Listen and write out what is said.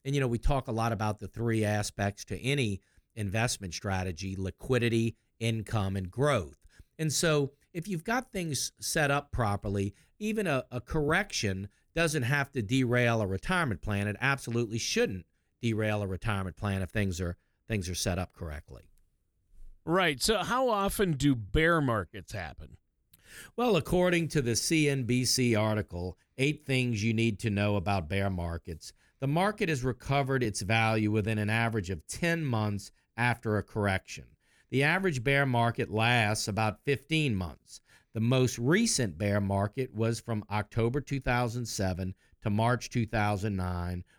and you know we talk a lot about the three aspects to any investment strategy liquidity income and growth and so if you've got things set up properly even a, a correction doesn't have to derail a retirement plan it absolutely shouldn't derail a retirement plan if things are things are set up correctly right so how often do bear markets happen well, according to the CNBC article, eight things you need to know about bear markets. The market has recovered its value within an average of 10 months after a correction. The average bear market lasts about 15 months. The most recent bear market was from October 2007 to March